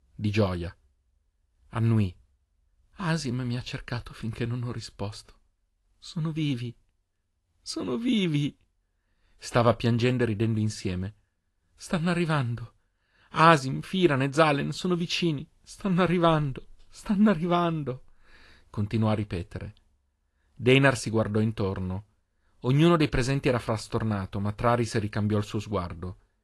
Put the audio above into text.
di gioia. Annui. Asim mi ha cercato finché non ho risposto. Sono vivi. Sono vivi. stava piangendo e ridendo insieme. Stanno arrivando. Asim, Fira, Zalen sono vicini. Stanno arrivando, stanno arrivando! Continuò a ripetere. Deynar si guardò intorno. Ognuno dei presenti era frastornato, ma Traris ricambiò il suo sguardo.